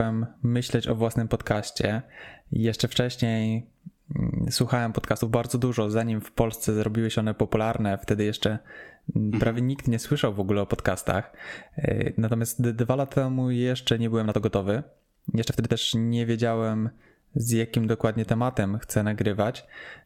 myśleć o własnym podcaście. Jeszcze wcześniej słuchałem podcastów bardzo dużo, zanim w Polsce zrobiły się one popularne, wtedy jeszcze... Prawie nikt nie słyszał w ogóle o podcastach. Natomiast dwa lata temu jeszcze nie byłem na to gotowy. Jeszcze wtedy też nie wiedziałem, z jakim dokładnie tematem chcę nagrywać.